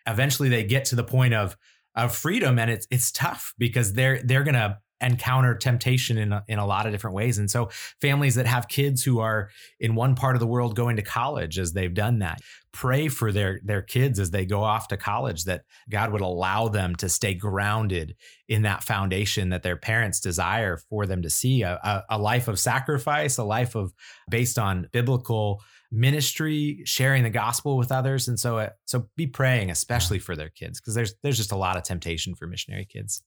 eventually they get to the point of of freedom, and it's it's tough because they're they're gonna encounter temptation in a, in a lot of different ways. And so families that have kids who are in one part of the world going to college as they've done that, pray for their, their kids as they go off to college, that God would allow them to stay grounded in that foundation that their parents desire for them to see. A, a life of sacrifice, a life of, based on biblical Ministry, sharing the gospel with others, and so uh, so be praying, especially yeah. for their kids, because there's there's just a lot of temptation for missionary kids.